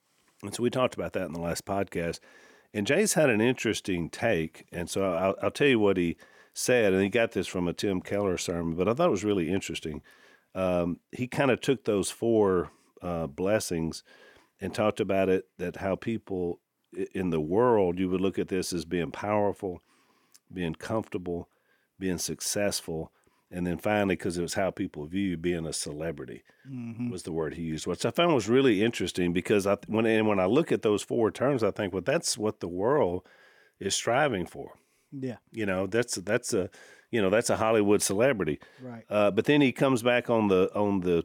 And so we talked about that in the last podcast. And Jay's had an interesting take. And so i I'll, I'll tell you what he. Said, and he got this from a Tim Keller sermon, but I thought it was really interesting. Um, he kind of took those four uh, blessings and talked about it that how people in the world, you would look at this as being powerful, being comfortable, being successful. And then finally, because it was how people view being a celebrity, mm-hmm. was the word he used, which I found was really interesting because I, when, and when I look at those four terms, I think, well, that's what the world is striving for yeah you know that's that's a you know that's a hollywood celebrity right uh, but then he comes back on the on the